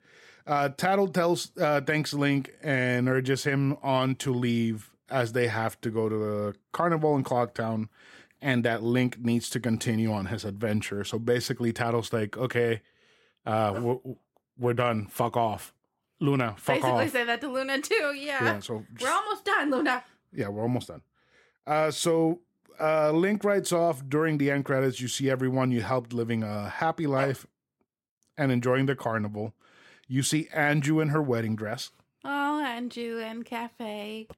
Uh, Tattle tells, uh, thanks Link and urges him on to leave as they have to go to the carnival in Clocktown and that Link needs to continue on his adventure. So basically, Tattle's like, okay, uh, we're, we're done. Fuck off. Luna, fuck basically off. basically say that to Luna too. Yeah. yeah so, we're almost done, Luna. Yeah, we're almost done. Uh, so uh, Link writes off during the end credits, you see everyone you helped living a happy life oh. and enjoying the carnival. You see Andrew in her wedding dress. Oh, Andrew and Cafe.